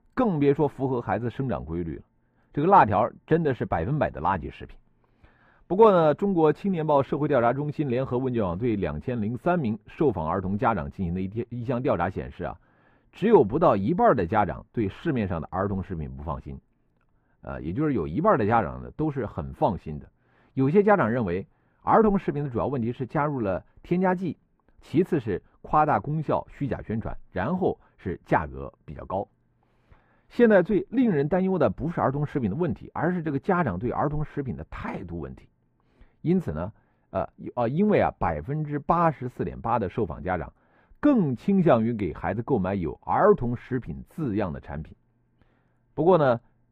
更别说符合孩子生长规律了。这个辣条真的是百分百的垃圾食品。不过呢，中国青年报社会调查中心联合问卷网对两千零三名受访儿童家长进行的一天一项调查显示啊，只有不到一半的家长对市面上的儿童食品不放心，呃，也就是有一半的家长呢都是很放心的。有些家长认为，儿童食品的主要问题是加入了添加剂，其次是夸大功效、虚假宣传，然后是价格比较高。现在最令人担忧的不是儿童食品的问题，而是这个家长对儿童食品的态度问题。因此呢，呃，呃，因为啊，百分之八十四点八的受访家长更倾向于给孩子购买有“儿童食品”字样的产品。不过呢